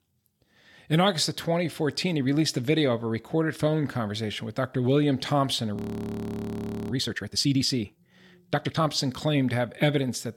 in August of 2014 he released a video of a recorded phone conversation with dr. William Thompson a researcher at the CDC dr. Thompson claimed to have evidence that